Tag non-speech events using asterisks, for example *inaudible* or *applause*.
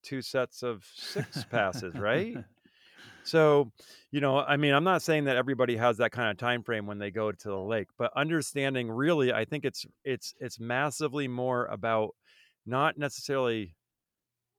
two sets of six *laughs* passes, right? So, you know, I mean, I'm not saying that everybody has that kind of time frame when they go to the lake, but understanding, really, I think it's it's it's massively more about not necessarily